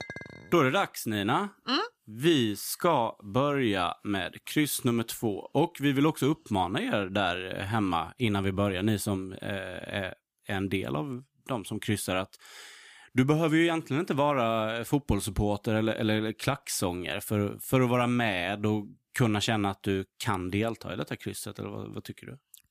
Då är det dags, Nina. Mm. Vi ska börja med kryss nummer två och vi vill också uppmana er där hemma innan vi börjar, ni som är en del av de som kryssar, att du behöver ju egentligen inte vara fotbollssupporter eller, eller klacksånger för, för att vara med och kunna känna att du kan delta i detta krysset, eller vad, vad tycker du?